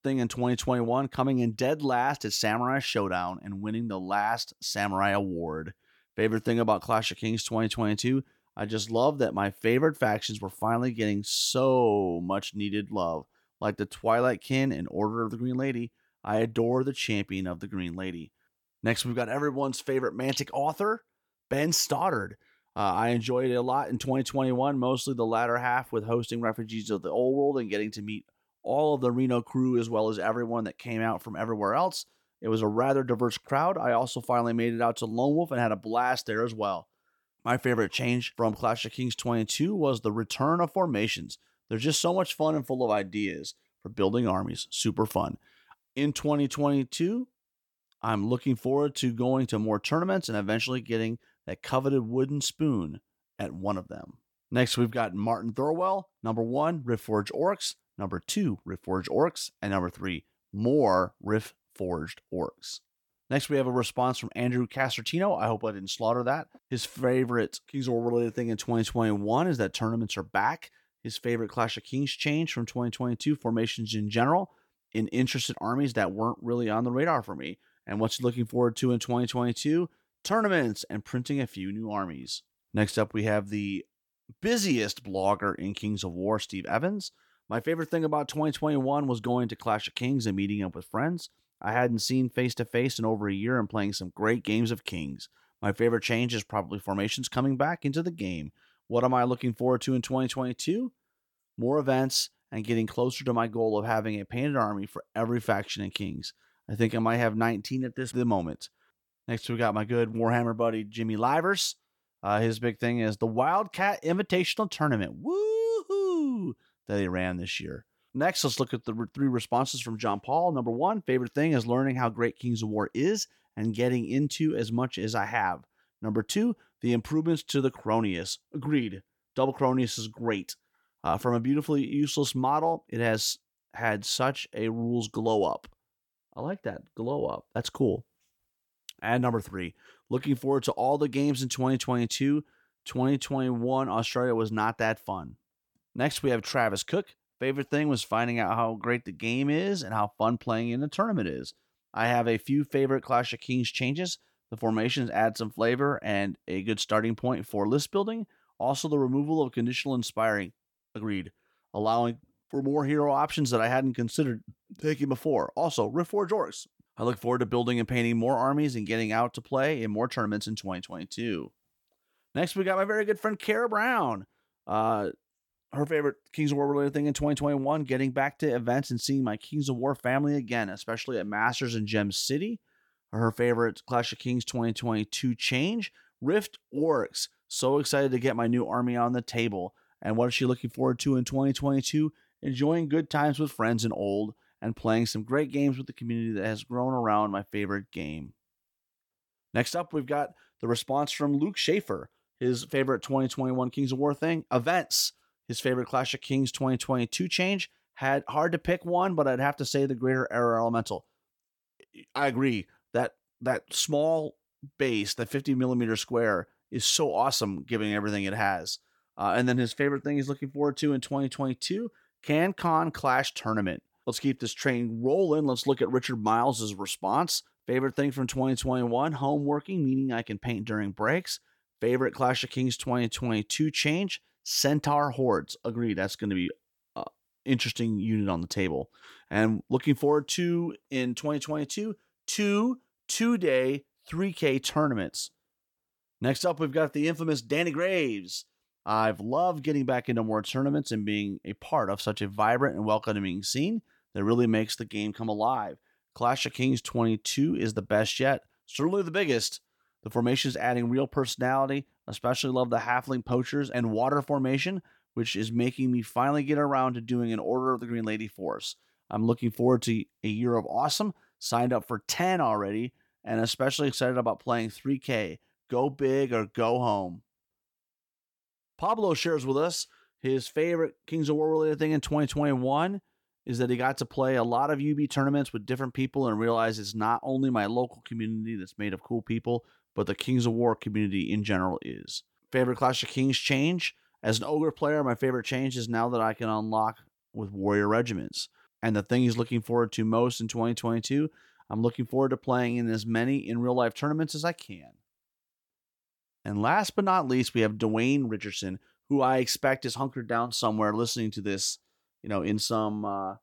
thing in 2021, coming in dead last at Samurai Showdown and winning the last Samurai Award. Favorite thing about Clash of Kings 2022. I just love that my favorite factions were finally getting so much needed love. Like the Twilight Kin and Order of the Green Lady, I adore the champion of the Green Lady. Next, we've got everyone's favorite Mantic author, Ben Stoddard. Uh, I enjoyed it a lot in 2021, mostly the latter half with hosting Refugees of the Old World and getting to meet all of the Reno crew as well as everyone that came out from everywhere else. It was a rather diverse crowd. I also finally made it out to Lone Wolf and had a blast there as well. My favorite change from Clash of Kings 22 was the return of formations. They're just so much fun and full of ideas for building armies. Super fun. In 2022, I'm looking forward to going to more tournaments and eventually getting that coveted wooden spoon at one of them. Next, we've got Martin Thorwell, Number one, Rift forge Orcs. Number two, Rift forge Orcs. And number three, more Rift Forged Orcs. Next, we have a response from Andrew Casertino. I hope I didn't slaughter that. His favorite Kings of War related thing in 2021 is that tournaments are back. His favorite Clash of Kings change from 2022 formations in general in interested armies that weren't really on the radar for me. And what's he looking forward to in 2022? Tournaments and printing a few new armies. Next up, we have the busiest blogger in Kings of War, Steve Evans. My favorite thing about 2021 was going to Clash of Kings and meeting up with friends. I hadn't seen face to face in over a year and playing some great games of Kings. My favorite change is probably formations coming back into the game. What am I looking forward to in 2022? More events and getting closer to my goal of having a painted army for every faction in Kings. I think I might have 19 at this moment. Next, we got my good Warhammer buddy, Jimmy Livers. Uh, his big thing is the Wildcat Invitational Tournament Woo-hoo! that he ran this year. Next, let's look at the three responses from John Paul. Number one, favorite thing is learning how great Kings of War is and getting into as much as I have. Number two, the improvements to the Cronius. Agreed. Double Cronius is great. Uh, from a beautifully useless model, it has had such a rules glow up. I like that glow up. That's cool. And number three, looking forward to all the games in 2022. 2021 Australia was not that fun. Next, we have Travis Cook. Favorite thing was finding out how great the game is and how fun playing in a tournament is. I have a few favorite Clash of Kings changes. The formations add some flavor and a good starting point for list building. Also, the removal of conditional inspiring agreed, allowing for more hero options that I hadn't considered taking before. Also, Rift Forge Orcs. I look forward to building and painting more armies and getting out to play in more tournaments in 2022. Next, we got my very good friend Kara Brown. Uh her favorite kings of war related thing in 2021 getting back to events and seeing my kings of war family again especially at masters and gem city her favorite clash of kings 2022 change rift orcs. so excited to get my new army on the table and what is she looking forward to in 2022 enjoying good times with friends and old and playing some great games with the community that has grown around my favorite game next up we've got the response from luke schaefer his favorite 2021 kings of war thing events his favorite Clash of Kings 2022 change had hard to pick one, but I'd have to say the greater error elemental. I agree that that small base, the 50 millimeter square, is so awesome Giving everything it has. Uh, and then his favorite thing he's looking forward to in 2022 Can Con Clash Tournament. Let's keep this train rolling. Let's look at Richard Miles's response. Favorite thing from 2021 home working, meaning I can paint during breaks. Favorite Clash of Kings 2022 change. Centaur Hordes. Agreed, that's going to be an interesting unit on the table. And looking forward to, in 2022, two two day 3K tournaments. Next up, we've got the infamous Danny Graves. I've loved getting back into more tournaments and being a part of such a vibrant and welcoming scene that really makes the game come alive. Clash of Kings 22 is the best yet, certainly the biggest. The formation is adding real personality. Especially love the halfling poachers and water formation, which is making me finally get around to doing an Order of the Green Lady Force. I'm looking forward to a year of awesome. Signed up for 10 already and especially excited about playing 3K. Go big or go home. Pablo shares with us his favorite Kings of War related thing in 2021 is that he got to play a lot of UB tournaments with different people and realize it's not only my local community that's made of cool people but the kings of war community in general is favorite clash of kings change as an ogre player my favorite change is now that i can unlock with warrior regiments and the thing he's looking forward to most in 2022 i'm looking forward to playing in as many in real life tournaments as i can and last but not least we have dwayne richardson who i expect is hunkered down somewhere listening to this you know in some